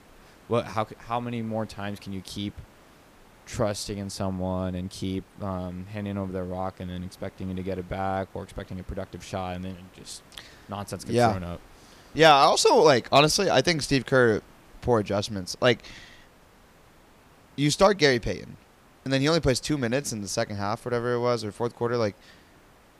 well, how how many more times can you keep trusting in someone and keep um handing over their rock and then expecting him to get it back or expecting a productive shot and then it just nonsense gets yeah. thrown up? Yeah, I also, like, honestly, I think Steve Kerr, poor adjustments. Like, you start Gary Payton, and then he only plays two minutes in the second half, whatever it was, or fourth quarter. Like,